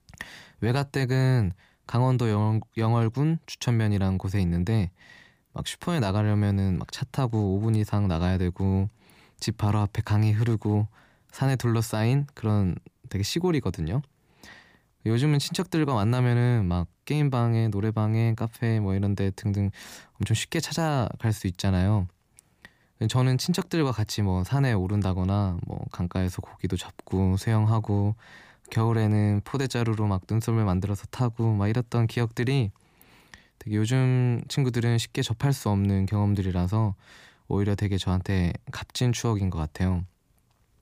외가댁은 강원도 영월군 주천면이라는 곳에 있는데 막 슈퍼에 나가려면은 막차 타고 (5분) 이상 나가야 되고 집 바로 앞에 강이 흐르고 산에 둘러싸인 그런 되게 시골이거든요 요즘은 친척들과 만나면은 막 게임방에 노래방에 카페 뭐 이런 데 등등 엄청 쉽게 찾아갈 수 있잖아요. 저는 친척들과 같이 뭐 산에 오른다거나 뭐 강가에서 고기도 잡고 수영하고 겨울에는 포대자루로 막 눈썹을 만들어서 타고 막 이랬던 기억들이 되게 요즘 친구들은 쉽게 접할 수 없는 경험들이라서 오히려 되게 저한테 값진 추억인 것 같아요